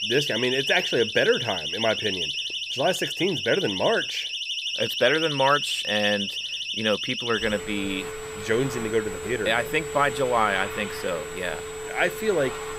this year, I mean, it's actually a better time, in my opinion july 16th is better than march it's better than march and you know people are going to be jonesing to go to the theater i man. think by july i think so yeah i feel like